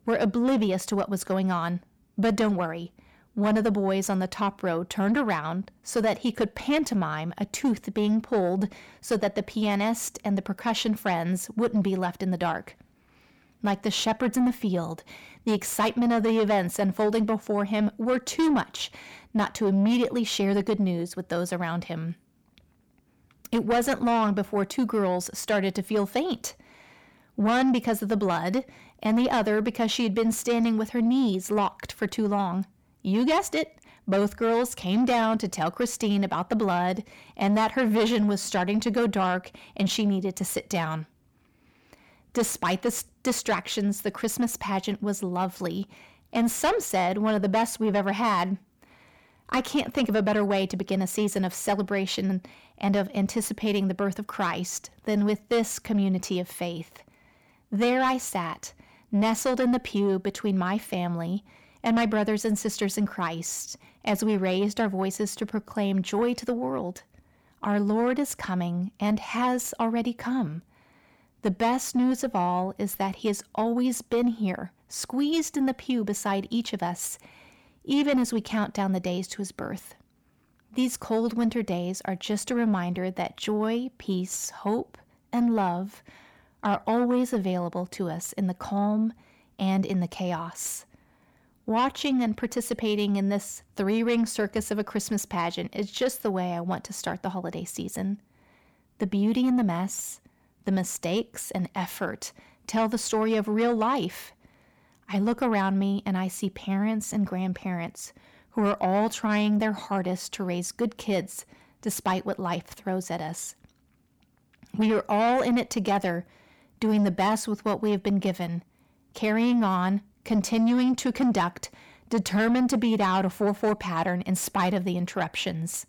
were oblivious to what was going on. But don't worry. One of the boys on the top row turned around so that he could pantomime a tooth being pulled so that the pianist and the percussion friends wouldn't be left in the dark. Like the shepherds in the field, the excitement of the events unfolding before him were too much not to immediately share the good news with those around him. It wasn't long before two girls started to feel faint. One because of the blood, and the other because she had been standing with her knees locked for too long. You guessed it. Both girls came down to tell Christine about the blood, and that her vision was starting to go dark and she needed to sit down. Despite the s- distractions, the Christmas pageant was lovely, and some said one of the best we've ever had. I can't think of a better way to begin a season of celebration and of anticipating the birth of Christ than with this community of faith. There I sat, nestled in the pew between my family and my brothers and sisters in Christ as we raised our voices to proclaim joy to the world. Our Lord is coming and has already come. The best news of all is that he has always been here, squeezed in the pew beside each of us, even as we count down the days to his birth. These cold winter days are just a reminder that joy, peace, hope, and love. Are always available to us in the calm and in the chaos. Watching and participating in this three ring circus of a Christmas pageant is just the way I want to start the holiday season. The beauty and the mess, the mistakes and effort tell the story of real life. I look around me and I see parents and grandparents who are all trying their hardest to raise good kids despite what life throws at us. We are all in it together. Doing the best with what we have been given, carrying on, continuing to conduct, determined to beat out a 4 4 pattern in spite of the interruptions.